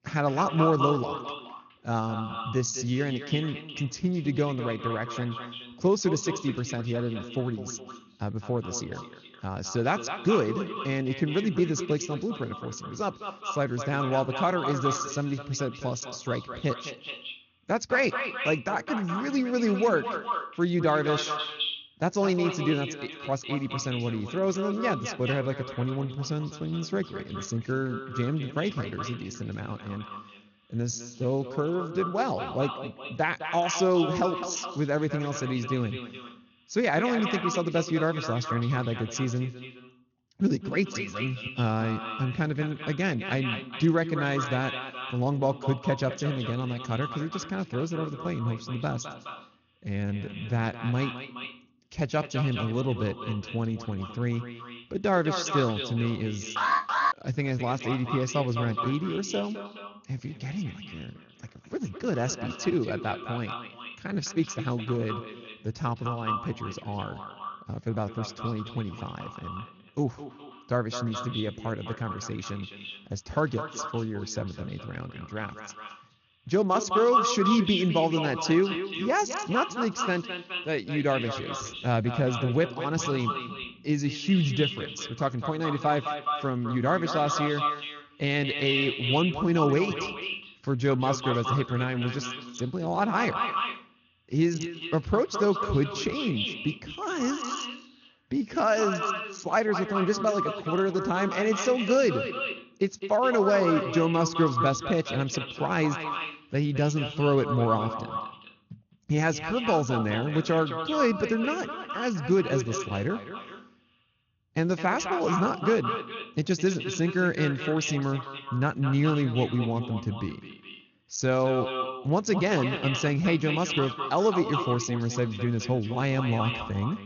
had a lot more low lock um, this year, and it can continue to go in the right direction. Closer to 60%, he had it in the 40s uh, before this year. Uh, so that's good. And it can really be this Blake's Snell blueprint of four seamers up, sliders down, while the cutter is this 70% plus strike pitch. That's great. Like that could really, really work for you, Darvish. That's all he needs to do. And that's across 80% of what he throws. And then, yeah, the splitter had like a 21% swing strike rate, and the sinker jammed right handers a decent amount. And and this though curve did well. Like that also helps with everything else that he's doing. So yeah, I don't even think we saw the best of Darvish last year and he had that good season. Really great season. I uh, I'm kind of in again, I do recognize that the long ball could catch up to him again on that cutter, because he just kind of throws it over the plate and hopes for the best. And that might catch up to him a little bit in 2023. But Darvish still to me is I think his last ADP I saw was around eighty or so if you're getting like you like a really good SB2 at that point, kind of speaks to how good the top of the line pitchers are uh, for about the first 2025. 20, and oh, Darvish needs to be a part of the conversation as targets for your seventh and eighth round in drafts. Joe Musgrove, should he be involved in that too? Yes, not to the extent that you Darvish is, uh, because the whip honestly is a huge difference. We're talking 0.95 from you Darvish last year. And a 1.08 for Joe Musgrove as a hit per nine was just simply a lot higher. His approach, though, could change because because sliders are thrown just about like a quarter of the time, and it's so good. It's far and away Joe Musgrove's best pitch, and I'm surprised that he doesn't throw it more often. He has curveballs in there, which are good, but they're not as good as the slider. And the fastball is not good. It just isn't. The sinker and four seamer, not nearly what we want them to be. So, once again, I'm saying, hey, Joe Musgrove, elevate your four seamer instead of doing this whole YM lock thing.